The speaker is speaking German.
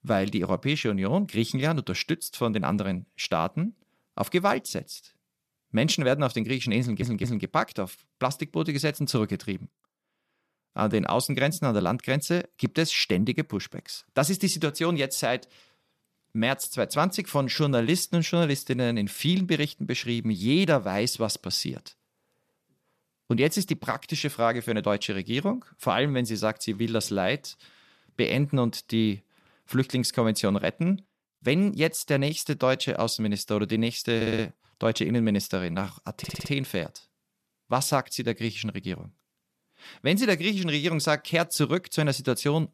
Weil die Europäische Union Griechenland, unterstützt von den anderen Staaten, auf Gewalt setzt. Menschen werden auf den griechischen Inseln gepackt, auf Plastikboote gesetzt und zurückgetrieben. An den Außengrenzen, an der Landgrenze gibt es ständige Pushbacks. Das ist die Situation jetzt seit. März 2020 von Journalisten und Journalistinnen in vielen Berichten beschrieben, jeder weiß, was passiert. Und jetzt ist die praktische Frage für eine deutsche Regierung, vor allem wenn sie sagt, sie will das Leid beenden und die Flüchtlingskonvention retten. Wenn jetzt der nächste deutsche Außenminister oder die nächste deutsche Innenministerin nach Athen fährt, was sagt sie der griechischen Regierung? Wenn sie der griechischen Regierung sagt, kehrt zurück zu einer Situation,